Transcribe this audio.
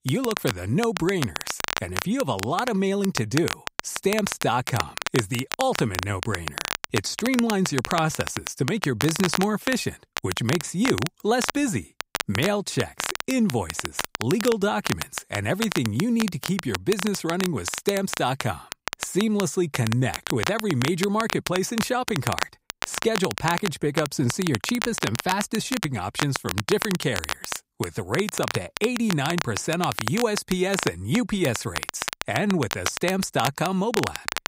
you look for the no brainers. And if you have a lot of mailing to do, Stamps.com is the ultimate no brainer. It streamlines your processes to make your business more efficient, which makes you less busy. Mail checks, invoices, legal documents, and everything you need to keep your business running with Stamps.com seamlessly connect with every major marketplace and shopping cart. Schedule package pickups and see your cheapest and fastest shipping options from different carriers. With rates up to 89% off USPS and UPS rates. And with the Stamps.com mobile app,